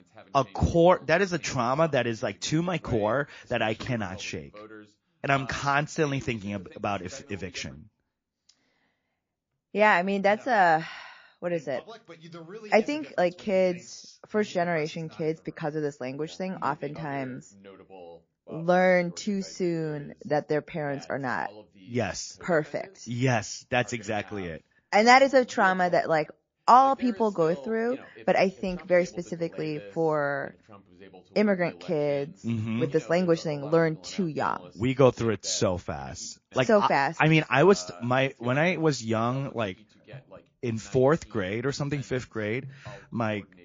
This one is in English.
a core, that is a trauma that is like to my core that I cannot shake. And I'm constantly thinking about eviction. Yeah. I mean, that's a, what is it i think like kids first generation kids because of this language thing oftentimes learn too soon that their parents are not yes perfect yes that's exactly it and that is a trauma that like all people go through but i think very specifically for immigrant kids mm-hmm. with this language thing learn too young we go through it so fast like so fast i, I mean i was t- my when i was young like in fourth grade or something, fifth grade, my